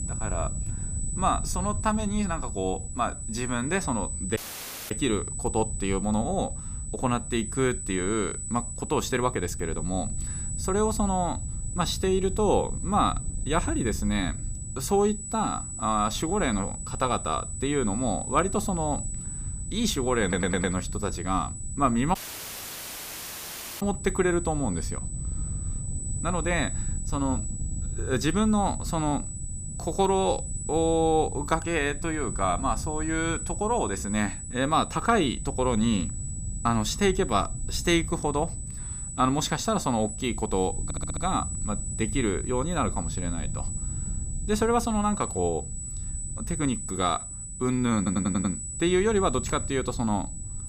だからまあそのためになんかこうまあ自分でそのできることっていうものを行っていくっていうまあことをしてるわけですけれどもそれをそのまあしているとまあやはりですねそういった守護霊の方々っていうのも割とそのいい守護霊の人たちがまあ見守ってくれると思うんですよ。なのでその自分の,その心をけというかまあそういうところをですね、えー、まあ高いところにあのしていけばしていくほどあのもしかしたらその大きいことができるようになるかもしれないと。でそれはそのなんかこうテクニックがうんぬんっていうよりはどっちかっていうとその